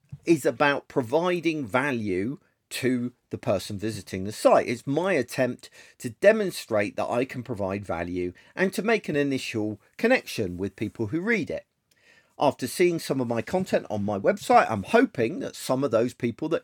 is about providing value to the person visiting the site. It's my attempt to demonstrate that I can provide value and to make an initial connection with people who read it. After seeing some of my content on my website, I'm hoping that some of those people that